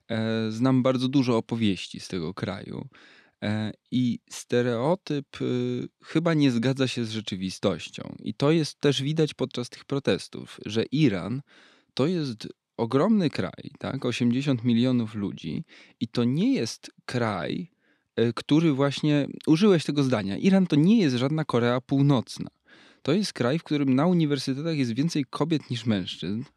znam bardzo dużo opowieści z tego kraju i stereotyp chyba nie zgadza się z rzeczywistością. I to jest też widać podczas tych protestów, że Iran to jest ogromny kraj, tak, 80 milionów ludzi i to nie jest kraj, który właśnie użyłeś tego zdania? Iran to nie jest żadna Korea Północna. To jest kraj, w którym na uniwersytetach jest więcej kobiet niż mężczyzn,